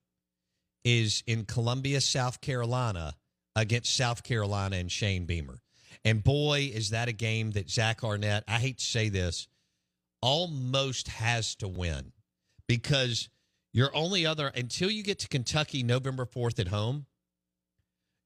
is in columbia south carolina against south carolina and shane beamer and boy is that a game that zach arnett i hate to say this almost has to win because your only other until you get to kentucky november 4th at home